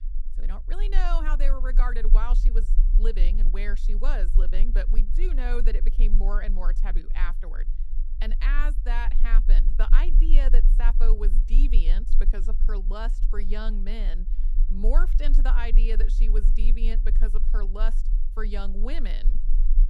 We don't really know how they were regarded while she was living and where she was living, but we do know that it became more and more taboo afterward. And as that happened, the idea that Sappho was deviant because of her lust for young men morphed into the idea that she was deviant because of her lust for young women.